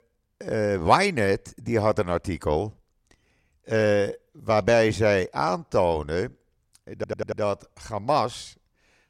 Wijnet, uh, uh, die had een artikel, uh, waarbij zij aantonen dat Hamas